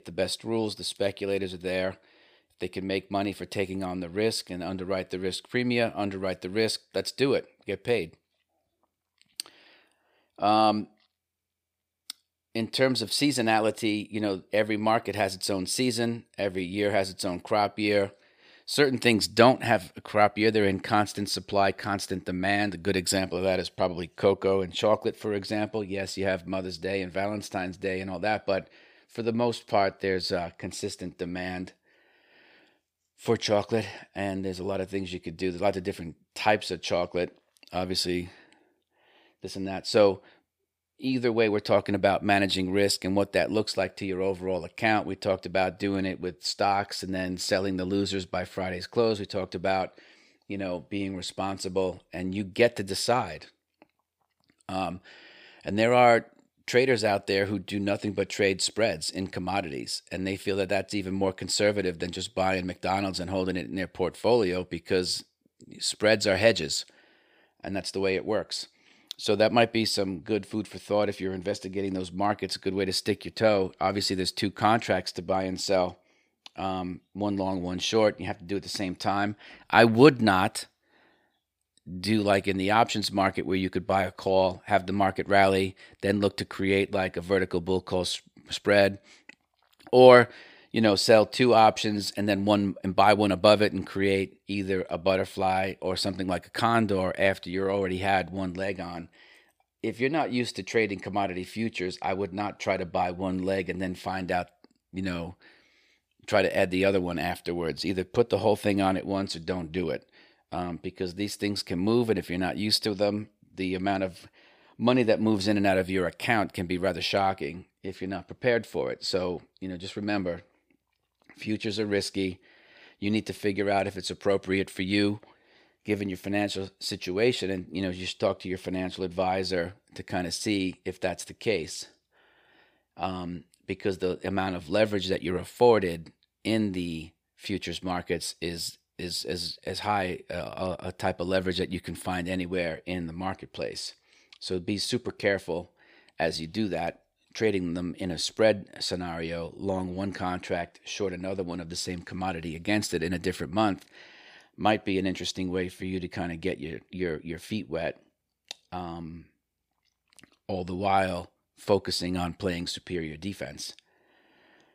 the best rules. The speculators are there. If they can make money for taking on the risk and underwrite the risk premia, underwrite the risk. Let's do it. Get paid. Um, in terms of seasonality, you know, every market has its own season. Every year has its own crop year. Certain things don't have a crop year; they're in constant supply, constant demand. A good example of that is probably cocoa and chocolate, for example. Yes, you have Mother's Day and Valentine's Day and all that, but for the most part, there's a consistent demand for chocolate, and there's a lot of things you could do. There's lots of different types of chocolate, obviously, this and that. So either way we're talking about managing risk and what that looks like to your overall account we talked about doing it with stocks and then selling the losers by friday's close we talked about you know being responsible and you get to decide um, and there are traders out there who do nothing but trade spreads in commodities and they feel that that's even more conservative than just buying mcdonald's and holding it in their portfolio because spreads are hedges and that's the way it works so, that might be some good food for thought if you're investigating those markets, a good way to stick your toe. Obviously, there's two contracts to buy and sell um, one long, one short. And you have to do it at the same time. I would not do like in the options market where you could buy a call, have the market rally, then look to create like a vertical bull call sp- spread or. You know, sell two options and then one, and buy one above it, and create either a butterfly or something like a condor. After you're already had one leg on, if you're not used to trading commodity futures, I would not try to buy one leg and then find out. You know, try to add the other one afterwards. Either put the whole thing on at once or don't do it, um, because these things can move, and if you're not used to them, the amount of money that moves in and out of your account can be rather shocking if you're not prepared for it. So you know, just remember. Futures are risky. You need to figure out if it's appropriate for you, given your financial situation, and you know you should talk to your financial advisor to kind of see if that's the case. Um, because the amount of leverage that you're afforded in the futures markets is is as as high a, a type of leverage that you can find anywhere in the marketplace. So be super careful as you do that. Trading them in a spread scenario, long one contract, short another one of the same commodity against it in a different month, might be an interesting way for you to kind of get your your your feet wet, um, all the while focusing on playing superior defense.